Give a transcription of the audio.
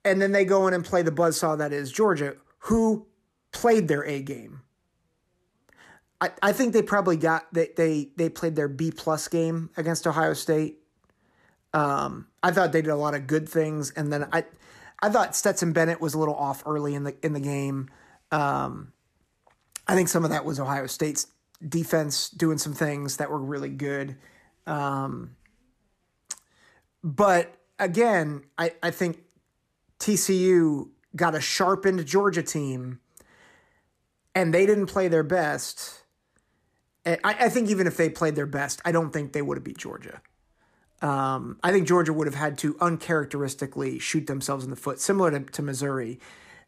And then they go in and play the buzzsaw that is Georgia. Who played their A game? I, I think they probably got—they they, they played their B-plus game against Ohio State. Um, I thought they did a lot of good things, and then I— I thought Stetson Bennett was a little off early in the in the game. Um, I think some of that was Ohio State's defense doing some things that were really good um, but again, I, I think TCU got a sharpened Georgia team and they didn't play their best I, I think even if they played their best, I don't think they would have beat Georgia. Um, I think Georgia would have had to uncharacteristically shoot themselves in the foot, similar to, to Missouri.